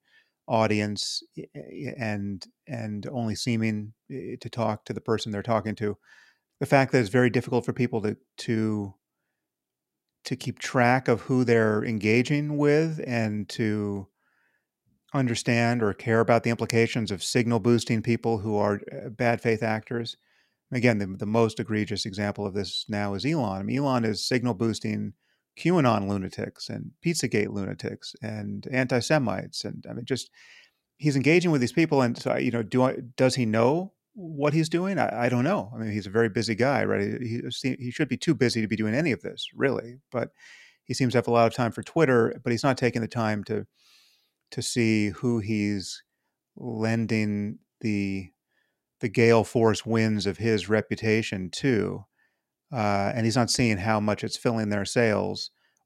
audience and, and only seeming to talk to the person they're talking to. The fact that it's very difficult for people to, to, to keep track of who they're engaging with and to, Understand or care about the implications of signal boosting people who are bad faith actors. Again, the, the most egregious example of this now is Elon. I mean, Elon is signal boosting QAnon lunatics and Pizzagate lunatics and anti-Semites, and I mean, just he's engaging with these people. And so, you know, do I does he know what he's doing? I, I don't know. I mean, he's a very busy guy, right? He he should be too busy to be doing any of this, really. But he seems to have a lot of time for Twitter. But he's not taking the time to to see who he's lending the, the gale force winds of his reputation to, uh, and he's not seeing how much it's filling their sails,